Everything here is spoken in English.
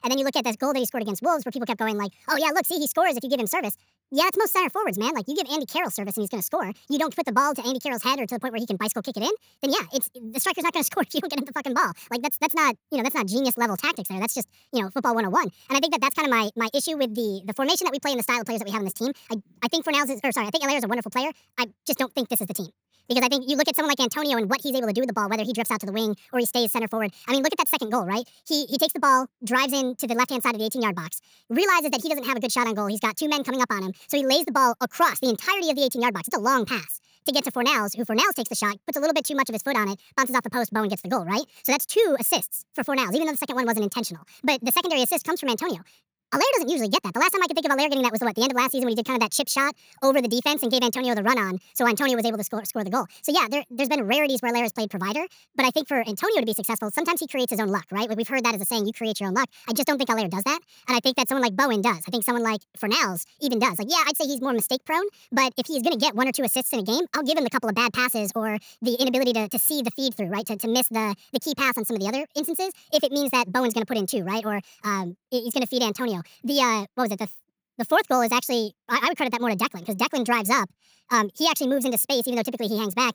And then you look at this goal that he scored against Wolves where people kept going like, "Oh yeah, look, see he scores if you give him service." Yeah, that's most center forwards, man. Like you give Andy Carroll service and he's going to score. You don't put the ball to Andy Carroll's head or to the point where he can bicycle kick it in. Then yeah, it's the striker's not going to score if you don't get him the fucking ball. Like that's that's not, you know, that's not genius level tactics there. That's just you know football 101 and i think that that's kind of my my issue with the the formation that we play and the style of players that we have in this team i i think for now's or sorry i think L.A. is a wonderful player i just don't think this is the team because i think you look at someone like antonio and what he's able to do with the ball whether he drifts out to the wing or he stays center forward i mean look at that second goal right he he takes the ball drives in to the left hand side of the 18 yard box realizes that he doesn't have a good shot on goal he's got two men coming up on him so he lays the ball across the entirety of the 18 yard box it's a long pass to get to Fornals who Fornals takes the shot puts a little bit too much of his foot on it bounces off the post Bowen gets the goal right so that's two assists for Fornals even though the second one wasn't intentional but the secondary assist comes from Antonio Alaire doesn't usually get that. The last time I could think of Alaire getting that was the what, the end of last season when he did kind of that chip shot over the defense and gave Antonio the run on. So Antonio was able to score score the goal. So yeah, there, there's been rarities where Alaire has played provider, but I think for Antonio to be successful, sometimes he creates his own luck, right? Like we've heard that as a saying, you create your own luck. I just don't think Alaire does that. And I think that someone like Bowen does. I think someone like for Nals, even does like, yeah, I'd say he's more mistake prone, but if he is going to get one or two assists in a game, I'll give him the couple of bad passes or the inability to, to see the feed through, right. To, to miss the, the key pass on some of the other instances. If it means that Bowen's going to put in two, right. Or, um, he's going to feed Antonio the, uh, what was it? The, the fourth goal is actually, I, I would credit that more to Declan because Declan drives up um, he actually moves into space, even though typically he hangs back.